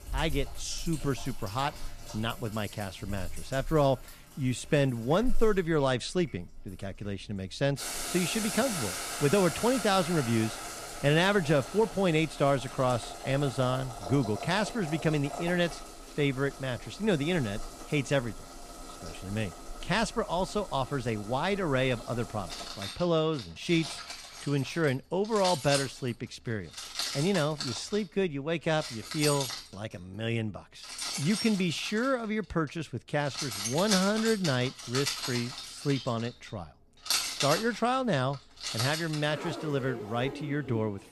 I get super, super hot, not with my Casper mattress. After all, you spend one third of your life sleeping. Do the calculation, it makes sense. So you should be comfortable. With over 20,000 reviews and an average of 4.8 stars across Amazon, Google, Casper is becoming the internet's favorite mattress. You know, the internet hates everything, especially me. Casper also offers a wide array of other products like pillows and sheets to ensure an overall better sleep experience. And you know, you sleep good, you wake up, you feel like a million bucks. You can be sure of your purchase with Casper's 100-night risk-free sleep on it trial. Start your trial now and have your mattress delivered right to your door with